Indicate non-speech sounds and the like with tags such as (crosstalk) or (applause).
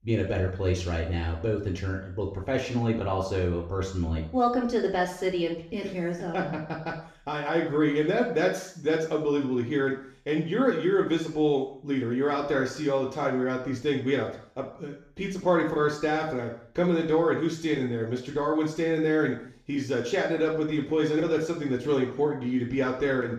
be in a better place right now, both in inter- turn, both professionally, but also personally. Welcome to the best city in, in Arizona. (laughs) I I agree, and that that's that's unbelievable to hear. And and you're you're a visible leader. You're out there. I see you all the time. You're at these things. You we know, had a. a pizza party for our staff and i come in the door and who's standing there mr Darwin's standing there and he's uh, chatting it up with the employees i know that's something that's really important to you to be out there and